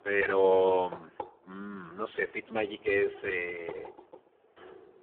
pero mmm, no sé, Fitzmagic es eh,